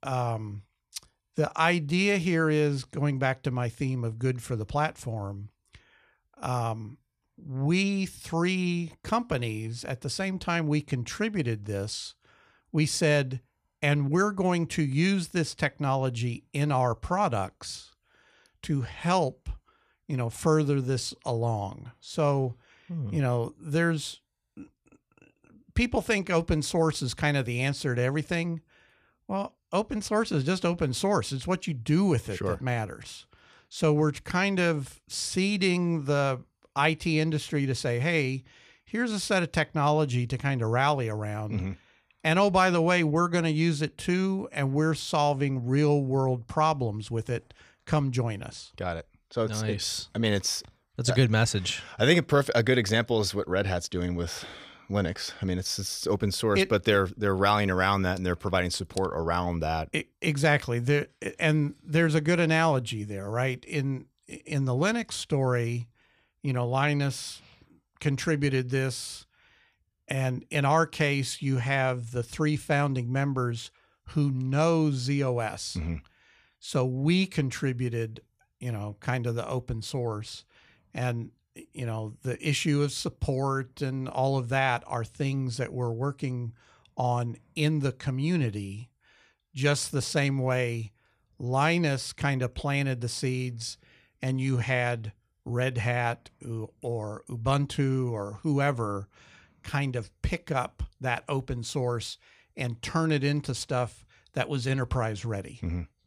um, the idea here is going back to my theme of good for the platform, um, we three companies, at the same time we contributed this, we said, and we're going to use this technology in our products to help you know further this along so hmm. you know there's people think open source is kind of the answer to everything well open source is just open source it's what you do with it sure. that matters so we're kind of seeding the IT industry to say hey here's a set of technology to kind of rally around mm-hmm. And oh by the way, we're gonna use it too, and we're solving real world problems with it. Come join us. Got it. So it's nice. It, I mean, it's that's a good message. I, I think a perfect a good example is what Red Hat's doing with Linux. I mean, it's open source, it, but they're they're rallying around that and they're providing support around that. It, exactly. There, and there's a good analogy there, right? In in the Linux story, you know, Linus contributed this. And in our case, you have the three founding members who know ZOS. Mm-hmm. So we contributed, you know, kind of the open source. And, you know, the issue of support and all of that are things that we're working on in the community, just the same way Linus kind of planted the seeds, and you had Red Hat or Ubuntu or whoever. Kind of pick up that open source and turn it into stuff that was enterprise ready.